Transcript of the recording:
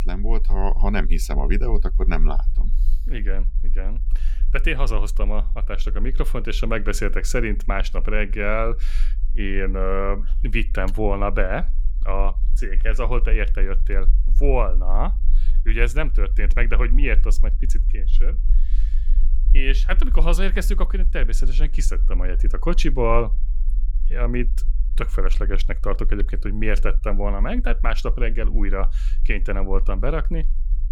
volt, ha, ha nem hiszem a videót, akkor nem látom. Igen, igen. Tehát én hazahoztam a hatásnak a mikrofont, és ha megbeszéltek szerint, másnap reggel én ö, vittem volna be a céghez, ahol te érte jöttél. Volna. Ugye ez nem történt meg, de hogy miért, az majd picit később. És hát amikor hazaérkeztük, akkor én természetesen kiszedtem a jetit a kocsiból, amit tök feleslegesnek tartok egyébként, hogy miért tettem volna meg, de hát másnap reggel újra kénytelen voltam berakni.